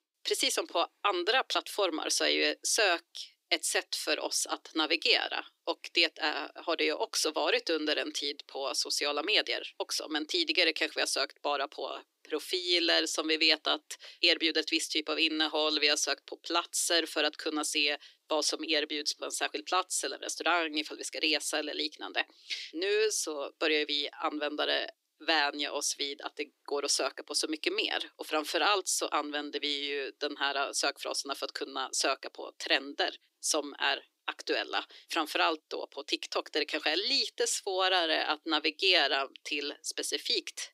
Precis som på andra plattformar så är ju sök ett sätt för oss att navigera och det är, har det ju också varit under en tid på sociala medier också, men tidigare kanske vi har sökt bara på profiler som vi vet att erbjuder ett visst typ av innehåll. Vi har sökt på platser för att kunna se vad som erbjuds på en särskild plats eller restaurang, ifall vi ska resa eller liknande. Nu så börjar vi användare vänja oss vid att det går att söka på så mycket mer. Och framförallt så använder vi ju den här sökfrasen för att kunna söka på trender som är aktuella. Framförallt då på TikTok, där det kanske är lite svårare att navigera till specifikt